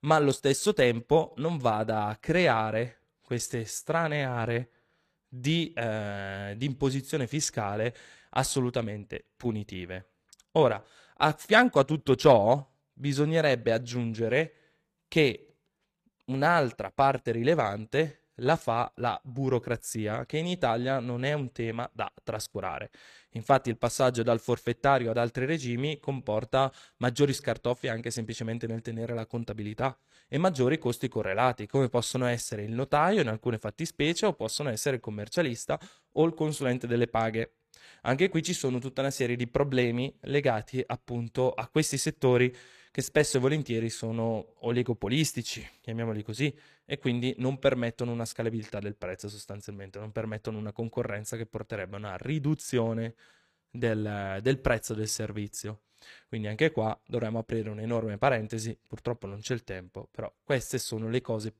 ma allo stesso tempo non vada a creare queste strane aree. Di, eh, di imposizione fiscale assolutamente punitive. Ora, a fianco a tutto ciò, bisognerebbe aggiungere che un'altra parte rilevante. La fa la burocrazia, che in Italia non è un tema da trascurare. Infatti, il passaggio dal forfettario ad altri regimi comporta maggiori scartoffi anche semplicemente nel tenere la contabilità e maggiori costi correlati, come possono essere il notaio in alcune fattispecie o possono essere il commercialista o il consulente delle paghe. Anche qui ci sono tutta una serie di problemi legati appunto a questi settori che spesso e volentieri sono oligopolistici, chiamiamoli così, e quindi non permettono una scalabilità del prezzo sostanzialmente, non permettono una concorrenza che porterebbe a una riduzione del, del prezzo del servizio. Quindi anche qua dovremmo aprire un'enorme parentesi, purtroppo non c'è il tempo, però queste sono le cose